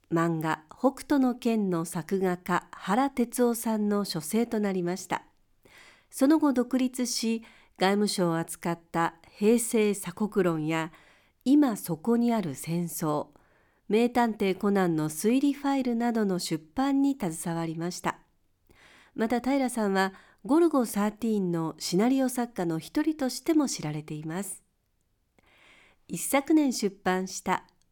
漫画北斗の県の作画家原哲夫さんの書生となりました。その後独立し、外務省を扱った平成鎖国論や今そこにある戦争、名探偵コナンの推理ファイルなどの出版に携わりました。また平さんは、ゴルゴ13のシナリオ作家の一人としても知られています一昨年出版した